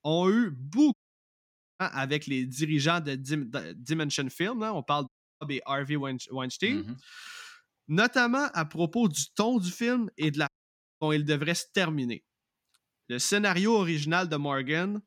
ont eu beaucoup différends avec les dirigeants de Dim- Dimension Film, hein, on parle Bob et Harvey Wein- Weinstein, mm-hmm. notamment à propos du ton du film et de la dont il devrait se terminer. Le scénario original de Morgan